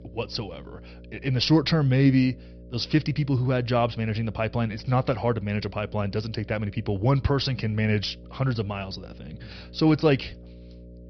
whatsoever in the short term maybe those 50 people who had jobs managing the pipeline it's not that hard to manage a pipeline it doesn't take that many people one person can manage hundreds of miles of that thing mm-hmm. so it's like